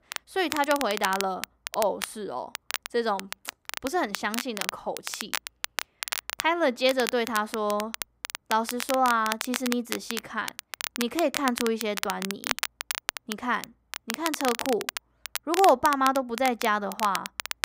，所以他就回答了：“哦，是哦。”这种不是很相信的口气。Tyler 接着对他说：“老实说啊，其实你仔细看，你可以看出一些端倪。你看，你看车库。如果我爸妈都不在家的话